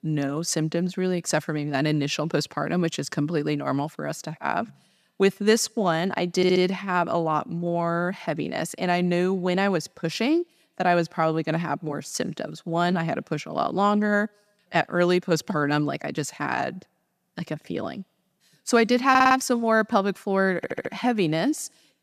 no symptoms, really, except for maybe that initial postpartum, which is completely normal for us to have. With this one, I did have a lot more heaviness. And I knew when I was pushing that I was probably gonna have more symptoms. One, I had to push a lot longer at early postpartum. Like I just had like a feeling. So I did have some more pelvic floor heaviness